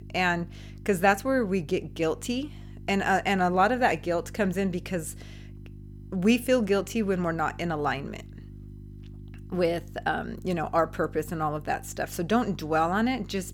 and because that's where we get guilty. And, uh, and a lot of that guilt comes in because we feel guilty when we're not in alignment with um, you know our purpose and all of that stuff so don't dwell on it just